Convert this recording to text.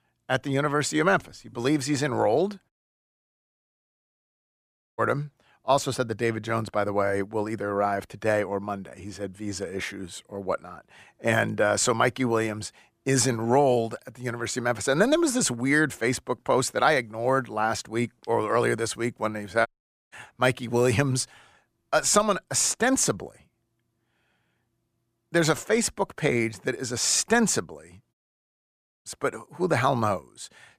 at the university of memphis. he believes he's enrolled. support him. also said that david jones, by the way, will either arrive today or monday. he had visa issues or whatnot. and uh, so mikey williams is enrolled at the university of memphis. and then there was this weird facebook post that i ignored last week or earlier this week when they said, mikey williams, uh, someone ostensibly, there's a Facebook page that is ostensibly Williams, but who the hell knows,